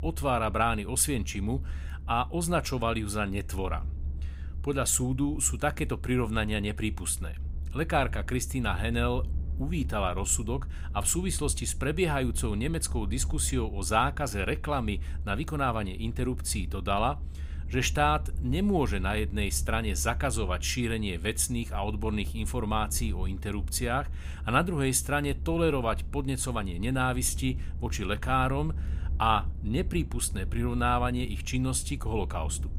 otvára brány osvienčimu a označoval ju za netvora. Podľa súdu sú takéto prirovnania nepripustné. Lekárka Kristýna Henel uvítala rozsudok a v súvislosti s prebiehajúcou nemeckou diskusiou o zákaze reklamy na vykonávanie interrupcií dodala, že štát nemôže na jednej strane zakazovať šírenie vecných a odborných informácií o interrupciách a na druhej strane tolerovať podnecovanie nenávisti voči lekárom a neprípustné prirovnávanie ich činnosti k holokaustu